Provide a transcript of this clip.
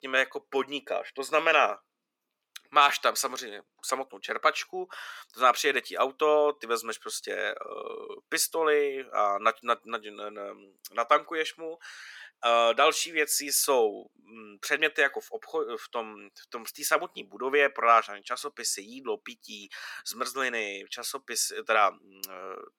jako podnikáš, to znamená Máš tam samozřejmě samotnou čerpačku, to znamená, přijede ti auto, ty vezmeš prostě pistoly a natankuješ mu. Další věci jsou předměty, jako v, obcho- v tom v té v samotné budově, prodáš časopisy, jídlo, pití, zmrzliny, časopisy, teda